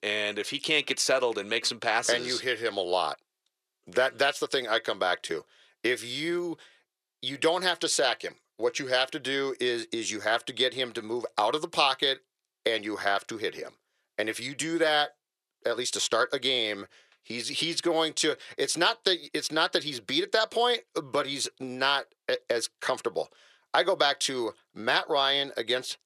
and if he can't get settled and make some passes, and you hit him a lot, that that's the thing I come back to. If you you don't have to sack him, what you have to do is is you have to get him to move out of the pocket and you have to hit him. And if you do that, at least to start a game, he's he's going to it's not that it's not that he's beat at that point, but he's not a, as comfortable. I go back to Matt Ryan against